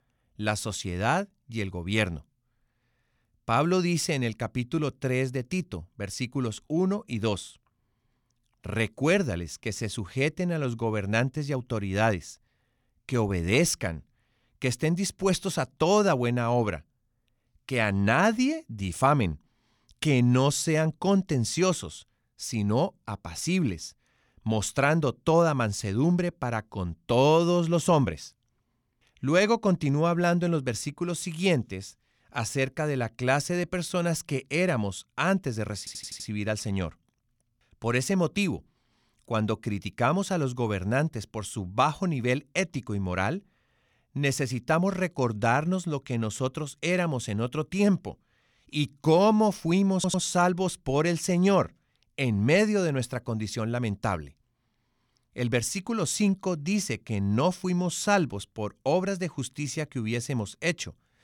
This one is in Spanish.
la sociedad y el gobierno. Pablo dice en el capítulo 3 de Tito, versículos 1 y 2, Recuérdales que se sujeten a los gobernantes y autoridades, que obedezcan, que estén dispuestos a toda buena obra, que a nadie difamen, que no sean contenciosos, sino apacibles, mostrando toda mansedumbre para con todos los hombres. Luego continúa hablando en los versículos siguientes acerca de la clase de personas que éramos antes de recibir al Señor. Por ese motivo, cuando criticamos a los gobernantes por su bajo nivel ético y moral, necesitamos recordarnos lo que nosotros éramos en otro tiempo y cómo fuimos salvos por el Señor en medio de nuestra condición lamentable. El versículo 5 dice que no fuimos salvos por obras de justicia que hubiésemos hecho,